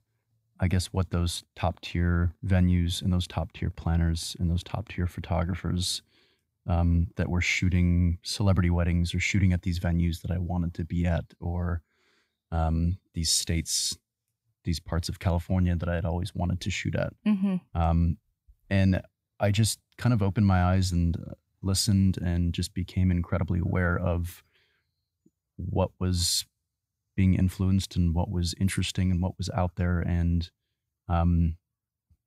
I guess, what those top tier venues and those top tier planners and those top tier photographers, um, that were shooting celebrity weddings or shooting at these venues that I wanted to be at, or. Um, these states, these parts of California that I had always wanted to shoot at. Mm-hmm. Um, and I just kind of opened my eyes and listened and just became incredibly aware of what was being influenced and what was interesting and what was out there and um,